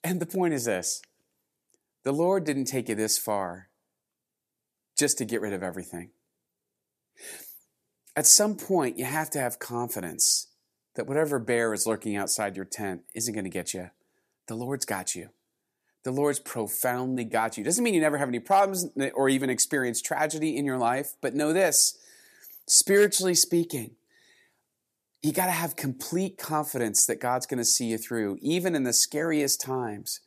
And the point is this the Lord didn't take you this far just to get rid of everything. At some point, you have to have confidence that whatever bear is lurking outside your tent isn't going to get you. The Lord's got you. The Lord's profoundly got you. Doesn't mean you never have any problems or even experience tragedy in your life, but know this spiritually speaking, you gotta have complete confidence that God's gonna see you through, even in the scariest times.